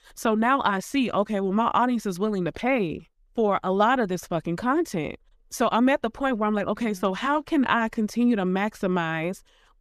So now I see, okay, well, my audience is willing to pay for a lot of this fucking content. So I'm at the point where I'm like, okay, so how can I continue to maximize